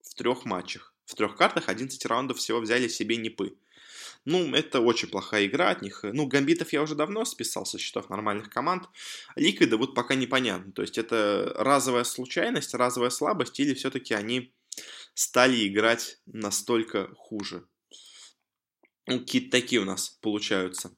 в трех матчах в трех картах 11 раундов всего взяли себе НИПы. Ну, это очень плохая игра от них. Ну, Гамбитов я уже давно списал со счетов нормальных команд. Ликвиды вот пока непонятно. То есть это разовая случайность, разовая слабость, или все-таки они стали играть настолько хуже. Ну, какие такие у нас получаются